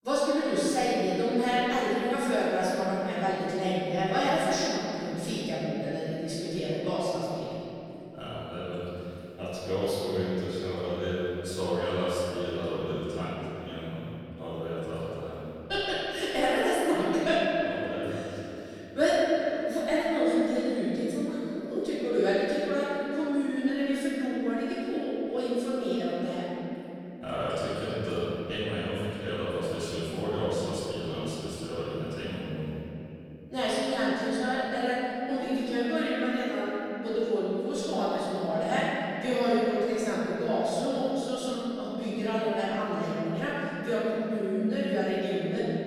vad skulle du säga, de här äldre chaufförerna som har varit med väldigt länge, vad är det för snack runt fikabordet när ni diskuterar gaslastbilar? Ja, men det är väl att gas går ju inte att köra, det är ju svaga lastbilar och det är ju tankningen och ja, du vet, allt det här. Är det det snacket? Ja det är faktiskt det faktiskt. är det någon som delar ut information tycker du? Eller tycker du att kommuner är vi för dåliga på att informera om det här? Nej jag tycker inte, innan jag fick reda på att vi skulle få gaslastbilarna så visste jag ingenting om dem. Nej så egentligen så är det, om vi kan ju börja med redan både Volvo och Scania som har det här. Vi har ju då till exempel Gasum också som bygger alla de här anläggningarna. Vi har kommuner, vi har regioner.